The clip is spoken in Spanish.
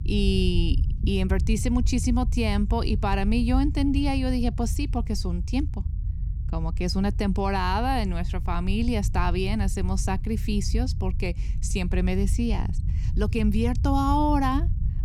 y, y invertiste muchísimo tiempo y para mí, yo entendía, yo dije, pues sí, porque es un tiempo. Como que es una temporada en nuestra familia, está bien, hacemos sacrificios porque siempre me decías, lo que invierto ahora,